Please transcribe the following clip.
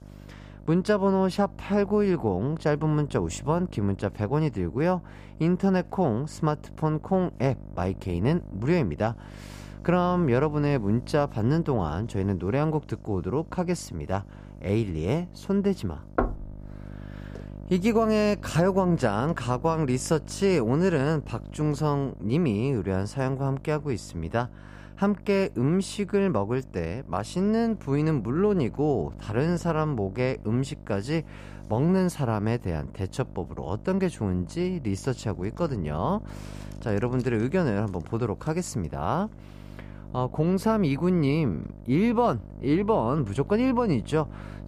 문자 번호 샵8910 짧은 문자 50원, 긴 문자 100원이 들고요. 인터넷 콩, 스마트폰 콩앱 마이케이는 무료입니다. 그럼 여러분의 문자 받는 동안 저희는 노래 한곡 듣고 오도록 하겠습니다. 에일리의 손대지마 이기광의 가요광장, 가광 리서치. 오늘은 박중성 님이 의뢰한 사연과 함께하고 있습니다. 함께 음식을 먹을 때 맛있는 부위는 물론이고, 다른 사람 목에 음식까지 먹는 사람에 대한 대처법으로 어떤 게 좋은지 리서치하고 있거든요. 자, 여러분들의 의견을 한번 보도록 하겠습니다. 어, 0329님 1번 1번 무조건 1번이 있죠